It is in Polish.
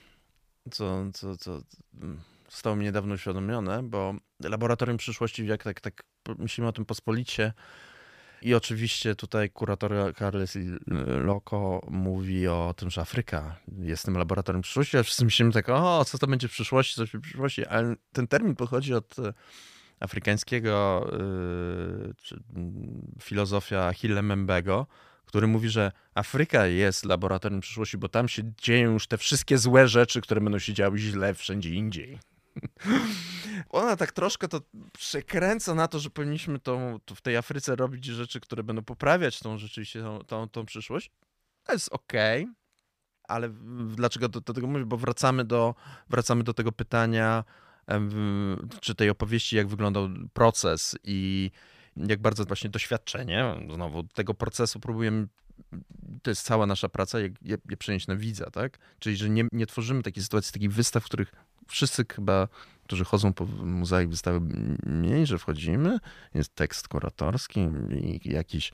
co, co, co stało mi niedawno uświadomione, bo laboratorium przyszłości, jak tak, tak, myślimy o tym pospolicie, i oczywiście tutaj kurator Carlos Loco mówi o tym, że Afryka jest tym laboratorium przyszłości, a wszyscy myślimy tak, o co to będzie w przyszłości, co się w przyszłości, ale ten termin pochodzi od afrykańskiego filozofia Hille-Membego, który mówi, że Afryka jest laboratorium przyszłości, bo tam się dzieją już te wszystkie złe rzeczy, które będą się działy źle wszędzie indziej. Ona tak troszkę to przekręca na to, że powinniśmy tą, w tej Afryce robić rzeczy, które będą poprawiać tą rzeczywiście tą, tą, tą przyszłość. To jest okej, okay, ale dlaczego do, do tego mówię? Bo wracamy do, wracamy do tego pytania, w, czy tej opowieści, jak wyglądał proces i jak bardzo, właśnie, doświadczenie, znowu tego procesu próbujemy, to jest cała nasza praca, jak je, je przenieść na widza, tak? Czyli, że nie, nie tworzymy takiej sytuacji, takich wystaw, w których. Wszyscy chyba, którzy chodzą po muzeach wystawy, mniej, że wchodzimy, jest tekst kuratorski. I jakiś